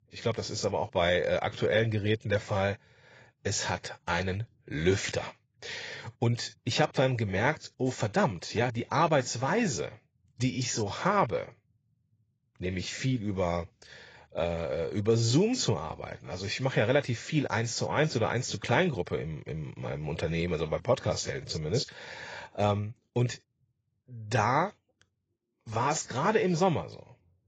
Ich glaube, das ist aber auch bei aktuellen Geräten der Fall. Es hat einen Lüfter. Und ich habe dann gemerkt, oh verdammt, ja, die Arbeitsweise, die ich so habe, nämlich viel über, äh, über Zoom zu arbeiten. Also ich mache ja relativ viel eins zu eins oder eins zu Kleingruppe in, in meinem Unternehmen, also bei Podcast-Helden zumindest. Ähm, und da war es gerade im Sommer so,